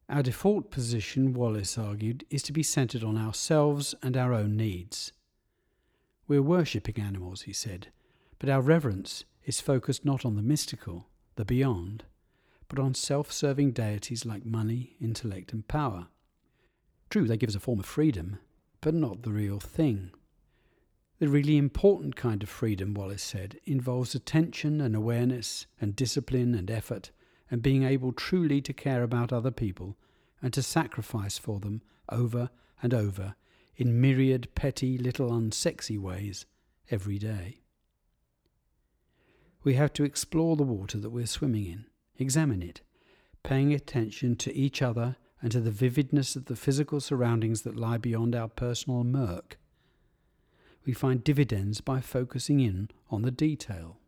Our default position, Wallace argued, is to be centered on ourselves and our own needs. We're worshipping animals, he said, but our reverence is focused not on the mystical, the beyond, but on self serving deities like money, intellect, and power. True, they give us a form of freedom, but not the real thing. The really important kind of freedom, Wallace said, involves attention and awareness and discipline and effort and being able truly to care about other people and to sacrifice for them over and over in myriad petty little unsexy ways every day. We have to explore the water that we're swimming in, examine it, paying attention to each other and to the vividness of the physical surroundings that lie beyond our personal murk we find dividends by focusing in on the detail